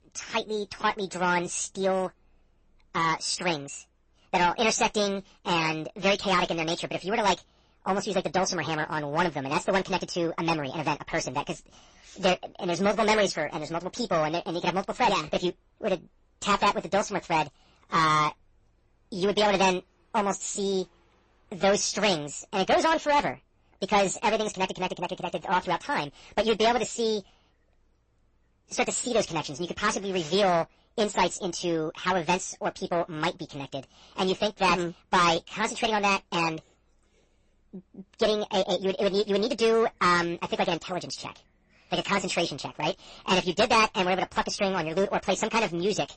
tightly, tautly drawn steel uh strings that are all intersecting and very chaotic in their nature. But if you were to, like, almost use like the dulcimer hammer on one of them, and that's the one connected to a memory, an event, a person that because. There and there's multiple memories for, and there's multiple people, and there and you can have multiple threads. Yeah, but if you were to tap that with the dulcimer thread, uh, you would be able to then almost see those strings, and it goes on forever because everything's connected, connected, connected, connected all throughout time. But you'd be able to see, start to see those connections, and you could possibly reveal insights into how events or people might be connected and you think that mm-hmm. by concentrating on that and getting a, a you would it would need you would need to do um i think like an intelligence check like a concentration check right and if you did that and were able to pluck a string on your lute or play some kind of music